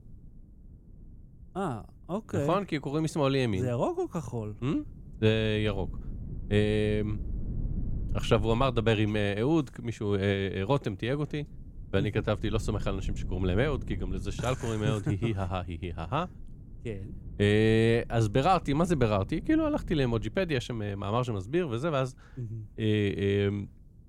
אה, אוקיי. נכון? כי קוראים משמאל ימין. זה ירוק או כחול? זה ירוק. אה... עכשיו הוא אמר, דבר עם אהוד, מישהו, רותם תייג אותי, ואני כתבתי, לא סומך על אנשים שקוראים להם אהוד, כי גם לזה שאל קוראים אהוד, היא ה ה היא-ה-ה. כן. אז ביררתי, מה זה ביררתי? כאילו הלכתי למוג'יפדיה, יש שם מאמר שמסביר וזה, ואז